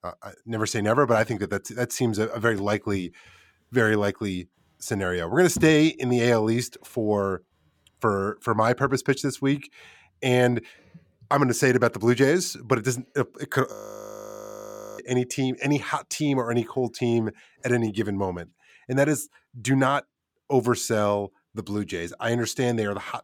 I never say never, but I think that that's, that seems a, a very likely very likely scenario. We're going to stay in the AL East for for for my purpose pitch this week and I'm going to say it about the Blue Jays, but it doesn't, it could, to any team, any hot team or any cold team at any given moment. And that is do not oversell the Blue Jays. I understand they are the